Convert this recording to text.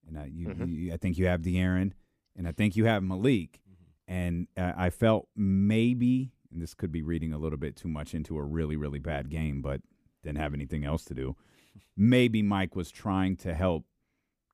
And I, you, mm-hmm. you, I think you have De'Aaron, and I think you have Malik. And I felt maybe and this could be reading a little bit too much into a really really bad game, but didn't have anything else to do. Maybe Mike was trying to help